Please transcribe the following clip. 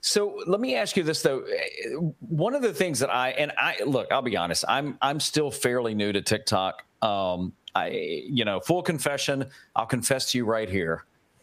So let me ask you this though. One of the things that I and I look. I'll be honest. I'm I'm still fairly new to TikTok. Um, I you know full confession. I'll confess to you right here.